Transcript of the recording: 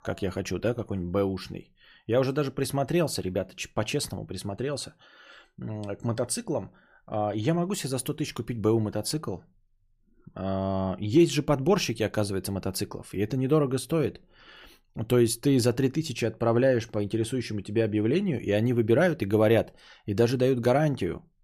как я хочу, да, какой-нибудь бэушный. Я уже даже присмотрелся, ребята, по честному присмотрелся к мотоциклам. Я могу себе за 100 тысяч купить бэу мотоцикл? Есть же подборщики, оказывается, мотоциклов, и это недорого стоит. То есть ты за 3000 отправляешь по интересующему тебе объявлению, и они выбирают и говорят, и даже дают гарантию,